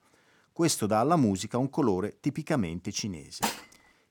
Questo dà alla musica un colore tipicamente cinese.